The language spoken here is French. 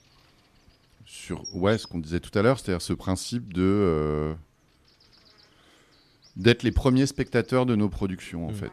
sur ouais, ce qu'on disait tout à l'heure, c'est-à-dire ce principe de... Euh, D'être les premiers spectateurs de nos productions, mmh. en